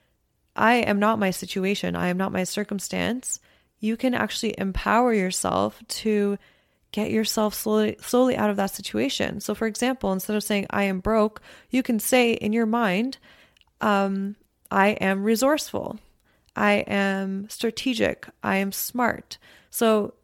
I am not my situation. I am not my circumstance. You can actually empower yourself to get yourself slowly, slowly out of that situation. So, for example, instead of saying, I am broke, you can say in your mind, um, I am resourceful. I am strategic. I am smart. So,